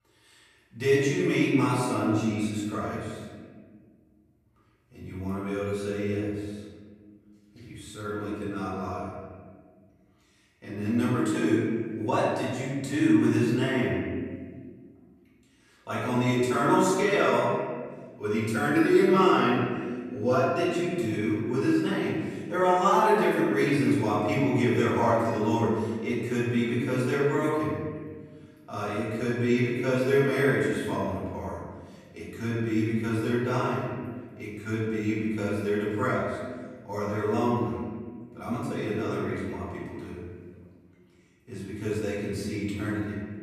Did you meet my son, Jesus Christ? And you want to be able to say yes. And you certainly cannot lie. And then number two, what did you do with his name? Like on the eternal scale, with eternity in mind, what did you do with his name? There are a lot of different reasons why people give their heart to the Lord. It could be because they're broken. Uh, it could be because their marriage is falling apart. It could be because they're dying. It could be because they're depressed or they're lonely. But I'm going to tell you another reason why people do. Is because they can see eternity.